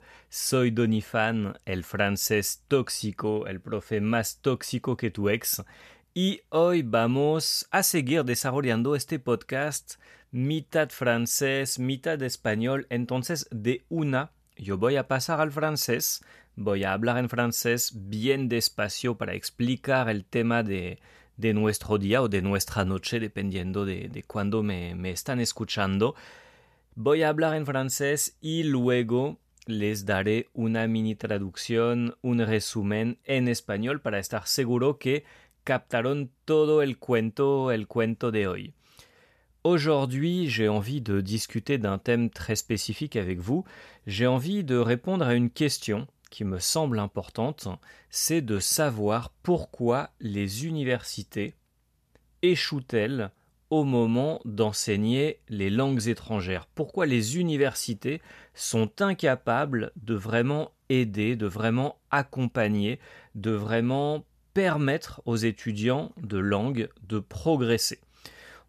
soy Donifan, el francés tóxico, el profe más tóxico que tu ex, y hoy vamos a seguir desarrollando este podcast, mitad francés, mitad español, entonces de una... Yo voy a pasar al francés, voy a hablar en francés bien despacio para explicar el tema de, de nuestro día o de nuestra noche, dependiendo de, de cuándo me, me están escuchando. Voy a hablar en francés y luego les daré una mini traducción, un resumen en español para estar seguro que captaron todo el cuento, el cuento de hoy. Aujourd'hui, j'ai envie de discuter d'un thème très spécifique avec vous. J'ai envie de répondre à une question qui me semble importante. C'est de savoir pourquoi les universités échouent-elles au moment d'enseigner les langues étrangères. Pourquoi les universités sont incapables de vraiment aider, de vraiment accompagner, de vraiment permettre aux étudiants de langue de progresser.